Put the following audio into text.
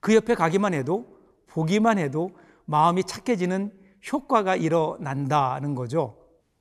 그 옆에 가기만 해도 보기만 해도 마음이 착해지는 효과가 일어난다는 거죠.